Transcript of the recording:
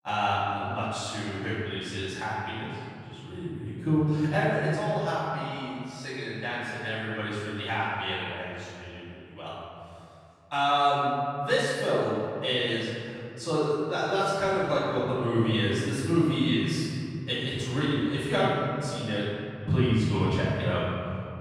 Uh much to Hercules' happiness, which is really, really cool. Every it's all happy, singing and dancing, everybody's really happy, and it ends really, really well. Um, this film is so that, that's kind of like what the movie is. This movie is it, it's really good. If you haven't seen it. Please go and check it out.